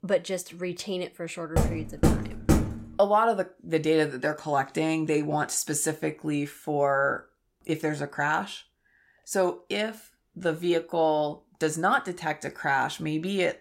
but just retain it for shorter periods of time? A lot of the, the data that they're collecting, they want specifically for if there's a crash. So if the vehicle does not detect a crash maybe it